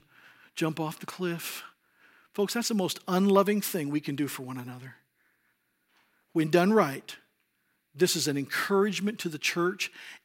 jump off the cliff. Folks, that's the most unloving thing we can do for one another. When done right, this is an encouragement to the church